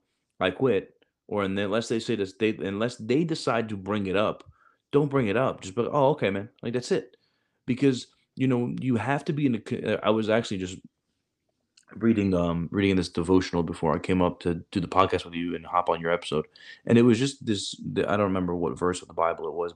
i quit or unless they say this they unless they decide to bring it up don't bring it up just be like oh okay man like that's it because you know you have to be in a i was actually just reading um reading this devotional before i came up to do the podcast with you and hop on your episode and it was just this the, i don't remember what verse of the bible it was